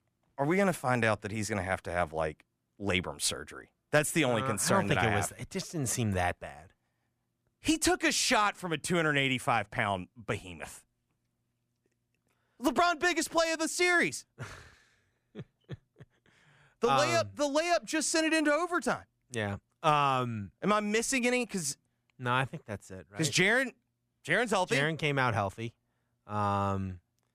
Are we going to find out that he's going to have to have like labrum surgery? That's the only concern. Uh, I don't think that it I was. Happened. It just didn't seem that bad. He took a shot from a two hundred eighty-five pound behemoth. LeBron' biggest play of the series. the um, layup. The layup just sent it into overtime. Yeah. Um. Am I missing any? Because no, I think that's it. Right. Because Jaren. Jaren's healthy. Jaren came out healthy. Um,